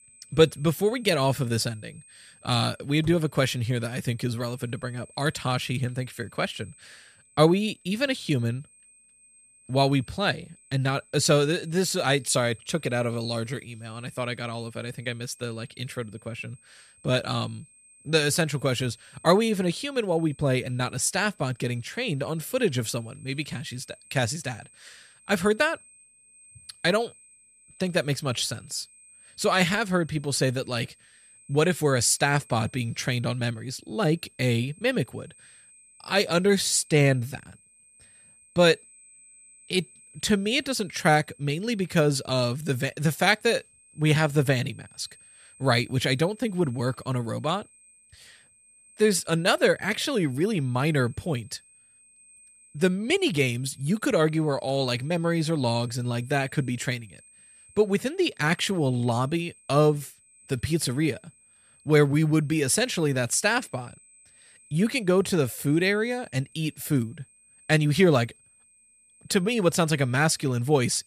but before we get off of this ending, uh, we do have a question here that I think is relevant to bring up. Artashi, him, thank you for your question. Are we even a human? while we play and not so this i sorry i took it out of a larger email and i thought i got all of it i think i missed the like intro to the question but um the essential question is are we even a human while we play and not a staff bot getting trained on footage of someone maybe cassie's da- cassie's dad i've heard that i don't think that makes much sense so i have heard people say that like what if we're a staff bot being trained on memories like a mimic would i understand that but it to me it doesn't track mainly because of the va- the fact that we have the vanny mask right which i don't think would work on a robot there's another actually really minor point the mini games you could argue are all like memories or logs and like that could be training it but within the actual lobby of the pizzeria where we would be essentially that staff bot you can go to the food area and eat food and you hear like to me what sounds like a masculine voice